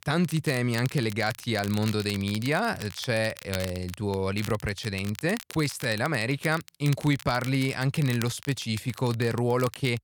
tanti temi anche legati al mondo dei media, c'è eh, il tuo libro precedente, Questa è l'America, in cui parli anche nello specifico del ruolo che